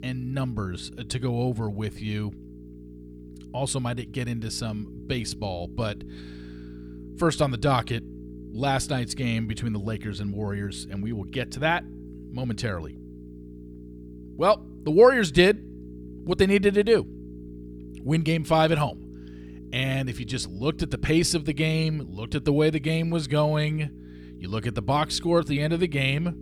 and numbers to go over with you. Also might get into some baseball, but first on the docket, last night's game between the Lakers and Warriors, and we will get to that Momentarily. Well, the Warriors did what they needed to do win game five at home. And if you just looked at the pace of the game, looked at the way the game was going, you look at the box score at the end of the game,